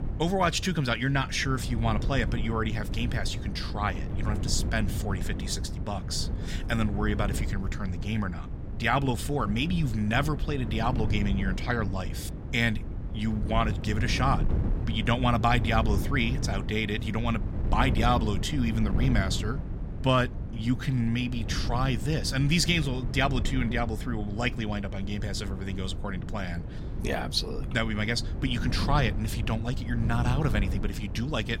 Overwatch 2 comes out. You're not sure if you want to play it, but you already have Game Pass. You can try it. You don't have to spend 40, 50, 60 bucks and then worry about if you can return the game or not diablo 4 maybe you've never played a diablo game in your entire life and you want to give it a shot but you don't want to buy diablo 3 it's outdated you don't want to buy diablo 2 even the remaster but you can maybe try this and these games will diablo 2 and diablo 3 will likely wind up on game pass if everything goes according to plan yeah absolutely that would be my guess but you can try it and if you don't like it you're not out of anything but if you do like